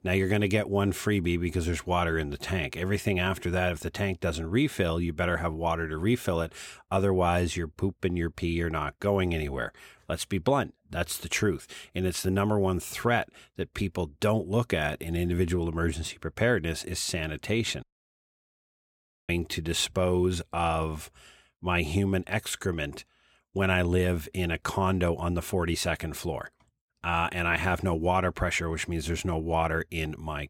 now you're going to get one freebie because there's water in the tank everything after that if the tank doesn't refill you better have water to refill it otherwise your poop and your pee are not going anywhere let's be blunt that's the truth and it's the number one threat that people don't look at in individual emergency preparedness is sanitation going to dispose of my human excrement when i live in a condo on the 42nd floor uh, and I have no water pressure, which means there's no water in my